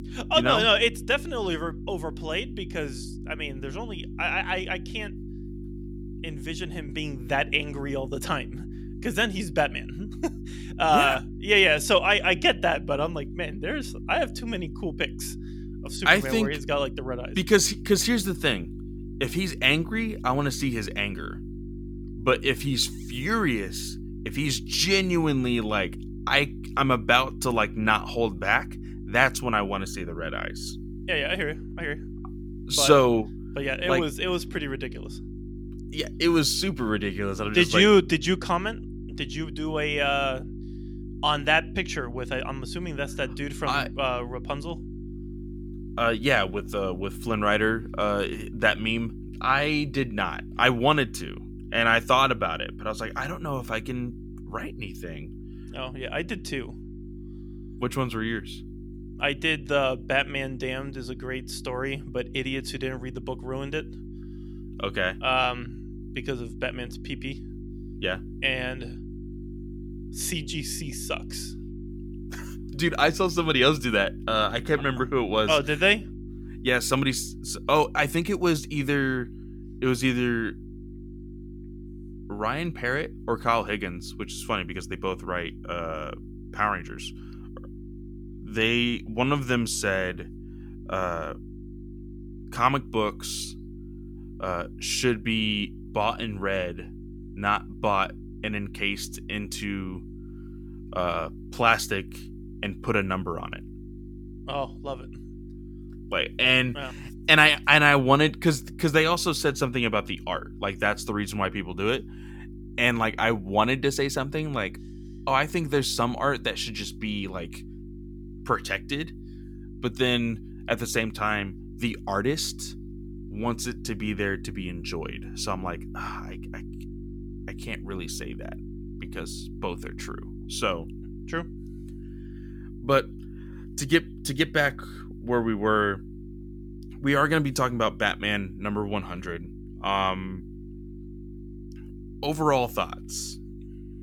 Oh, you know? no, no, it's definitely overplayed because, I mean, there's only, I, I, I can't envision him being that angry all the time because then he's Batman. uh, yeah. yeah. Yeah. So I, I get that, but I'm like, man, there's, I have too many cool picks of Superman I think where he's got like the red eyes. Because here's the thing if he's angry, I want to see his anger. But if he's furious, if he's genuinely like I, I'm about to like not hold back. That's when I want to see the red eyes. Yeah, yeah, I hear you. I hear you. But, so, but yeah, it like, was it was pretty ridiculous. Yeah, it was super ridiculous. I'm did just you like, did you comment? Did you do a uh on that picture with? A, I'm assuming that's that dude from I, uh Rapunzel. Uh Yeah, with uh, with Flynn Rider, uh, that meme. I did not. I wanted to. And I thought about it, but I was like, I don't know if I can write anything. Oh yeah, I did too. Which ones were yours? I did the Batman Damned is a great story, but idiots who didn't read the book ruined it. Okay. Um, because of Batman's pee. Yeah. And CGC sucks. Dude, I saw somebody else do that. Uh, I can't remember who it was. Oh, did they? Yeah, somebody. Oh, I think it was either. It was either. Ryan Parrott or Kyle Higgins, which is funny because they both write, uh, Power Rangers. They, one of them said, uh, comic books, uh, should be bought in red, not bought and encased into, uh, plastic and put a number on it. Oh, love it. Wait. Like, and, yeah. and I, and I wanted, cause, cause they also said something about the art. Like that's the reason why people do it and like i wanted to say something like oh i think there's some art that should just be like protected but then at the same time the artist wants it to be there to be enjoyed so i'm like oh, I, I, I can't really say that because both are true so true but to get to get back where we were we are going to be talking about batman number 100 um overall thoughts